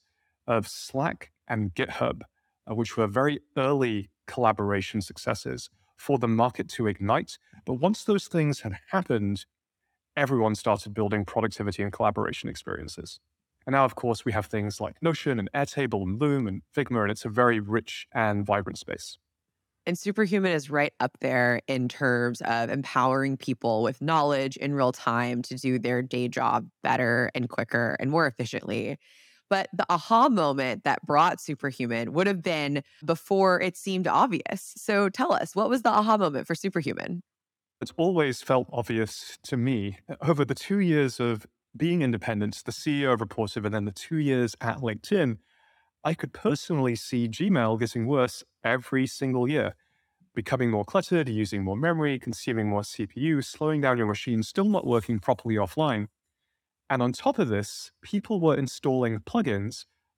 of Slack and GitHub, which were very early collaboration successes, for the market to ignite. But once those things had happened, everyone started building productivity and collaboration experiences. And now, of course, we have things like Notion and Airtable and Loom and Figma, and it's a very rich and vibrant space. And Superhuman is right up there in terms of empowering people with knowledge in real time to do their day job better and quicker and more efficiently. But the aha moment that brought Superhuman would have been before it seemed obvious. So tell us, what was the aha moment for Superhuman? It's always felt obvious to me over the two years of. Being independent, the CEO of Reportive, and then the two years at LinkedIn, I could personally see Gmail getting worse every single year, becoming more cluttered, using more memory, consuming more CPU, slowing down your machine, still not working properly offline. And on top of this, people were installing plugins